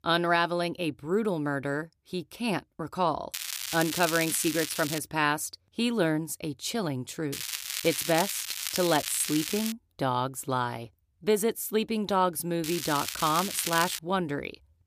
unraveling a brutal murder he can't recall. Uncovering secrets from his past, he learns a chilling truth. It's best to let sleeping dogs lie. Visit sleepingdogsmovie.com slash wondery